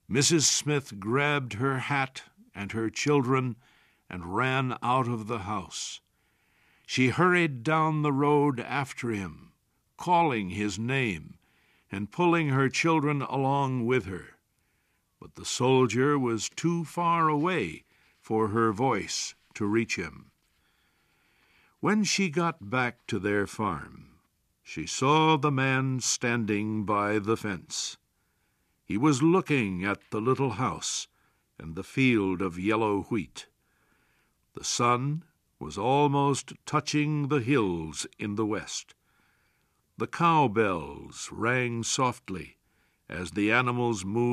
Mrs. Smith grabbed her hat and her children and ran out of the house. She hurried down the road after him, calling his name and pulling her children along with her, but the soldier was too far away for her voice to reach him. When she got back to their farm, she saw the man standing by the fence. He was looking at the little house and the field of yellow wheat. The sun was almost touching the hills in the west. The cowbells rang softly as the animals